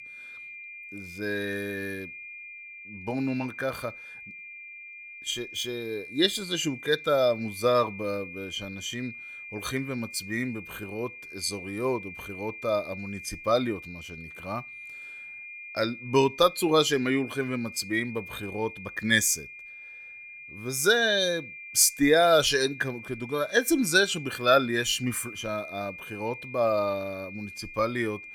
זה... בואו נאמר ככה, שיש ש- איזשהו קטע מוזר ב- שאנשים הולכים ומצביעים בבחירות אזוריות, או בחירות המוניציפליות, מה שנקרא, על... באותה צורה שהם היו הולכים ומצביעים בבחירות בכנסת. וזה סטייה שאין כדוגמא, עצם זה שבכלל יש, מפל... שהבחירות במוניציפליות,